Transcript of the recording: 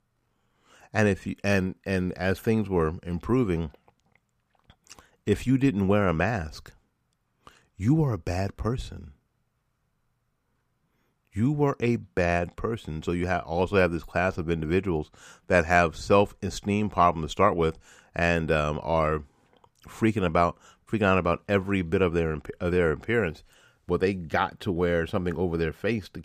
and if you, and and as things were improving, if you didn't wear a mask, you were a bad person. You were a bad person. So you ha- also have this class of individuals that have self esteem problems to start with, and um, are freaking about freaking out about every bit of their imp- of their appearance. But well, they got to wear something over their face to